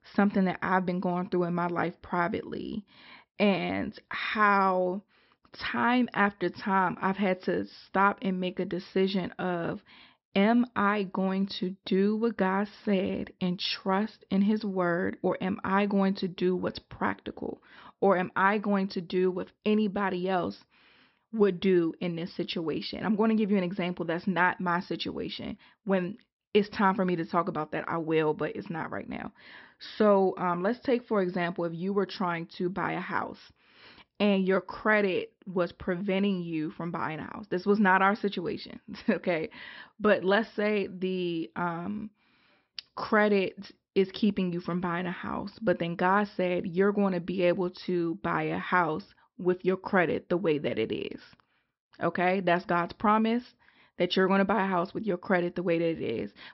Something that I've been going through in my life privately, and how time after time I've had to stop and make a decision of am I going to do what God said and trust in His Word, or am I going to do what's practical, or am I going to do what anybody else would do in this situation? I'm going to give you an example that's not my situation. When it's time for me to talk about that, I will, but it's not right now. So um let's take for example if you were trying to buy a house and your credit was preventing you from buying a house. This was not our situation, okay? But let's say the um credit is keeping you from buying a house, but then God said you're going to be able to buy a house with your credit the way that it is. Okay? That's God's promise that you're going to buy a house with your credit the way that it is,